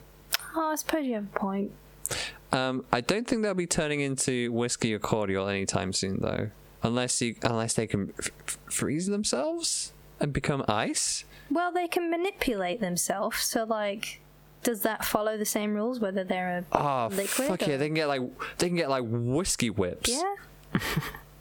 Oh, I suppose you have a point. Um, I don't think they'll be turning into whiskey cordial anytime soon, though. Unless you, unless they can f- freeze themselves and become ice. Well, they can manipulate themselves. So, like, does that follow the same rules? Whether they're a liquid Oh, fuck or? yeah, they can get like they can get like whiskey whips.